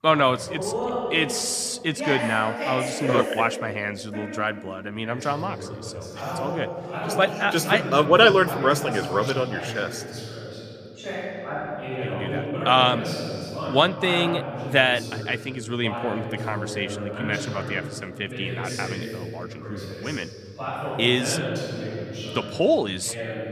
Oh no, it's it's it's it's good now. I'll just need to right. wash my hands with a little dried blood. I mean, I'm John Moxley, so it's all good. just like uh, just I, uh, what I learned from wrestling is rub it on your chest. I can do that. Um, one thing that I, I think is really important with the conversation, like you mentioned about the FSM 50 and not having a large inclusion of women, is the poll is